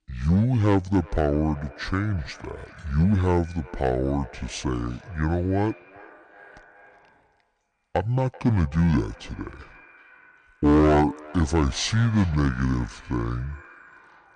you have the power to change that. You have the power to say, you know what? I'm not going to do that today. Or if I see the negative thing,